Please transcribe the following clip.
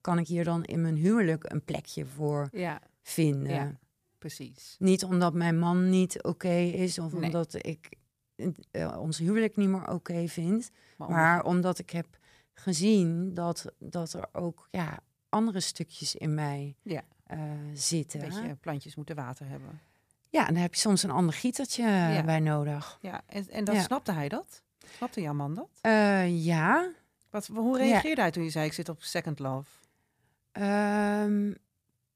kan ik hier dan in mijn huwelijk een plekje voor ja. vinden? Ja. Precies. Niet omdat mijn man niet oké okay is of nee. omdat ik uh, ons huwelijk niet meer oké okay vind, Mama. maar omdat ik heb gezien dat, dat er ook ja, andere stukjes in mij. Ja. Uh, zitten, beetje hè? plantjes moeten water hebben. Ja, en dan heb je soms een ander gietertje ja. bij nodig. Ja, en, en dan ja. snapte hij dat? Snapte jouw man dat? Uh, ja. Wat, hoe reageerde ja. hij toen je zei, ik zit op Second Love? Um,